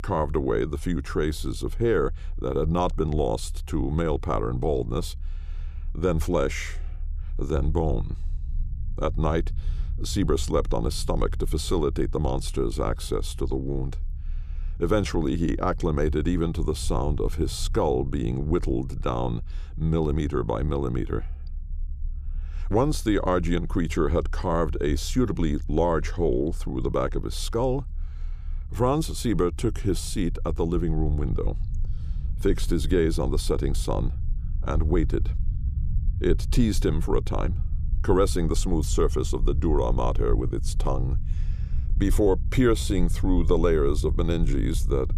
carved away the few traces of hair that had not been lost to male pattern baldness then flesh then bone at night sieber slept on his stomach to facilitate the monster's access to the wound eventually he acclimated even to the sound of his skull being whittled down millimeter by millimeter. once the argian creature had carved a suitably large hole through the back of his skull franz sieber took his seat at the living room window fixed his gaze on the setting sun and waited. It teased him for a time, caressing the smooth surface of the dura mater with its tongue, before piercing through the layers of meninges that